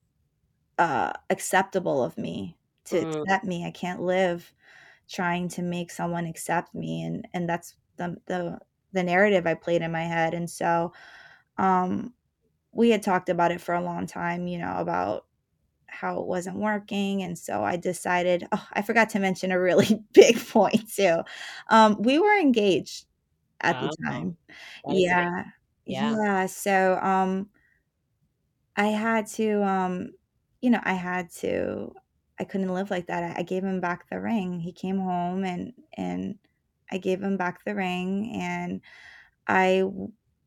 uh acceptable of me to accept uh. me. I can't live trying to make someone accept me. And and that's the, the the narrative I played in my head. And so um we had talked about it for a long time, you know, about how it wasn't working and so I decided oh I forgot to mention a really big point too um we were engaged at wow. the time yeah. yeah yeah so um I had to um you know I had to I couldn't live like that I gave him back the ring he came home and and I gave him back the ring and I